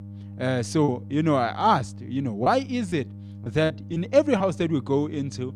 Uh, so, you know, I asked, you know, why is it that in every house that we go into